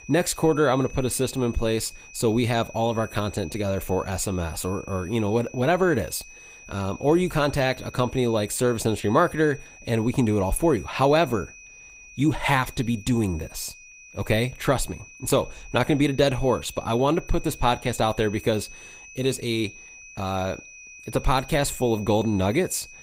Next quarter, I'm gonna put a system in place so we have all of our content together for SMS or or you know whatever it is. Um, or you contact a company like Service Industry Marketer and we can do it all for you. However, you have to be doing this, okay? Trust me. And so I'm not gonna be a dead horse, but I wanted to put this podcast out there because it is a uh it's a podcast full of golden nuggets.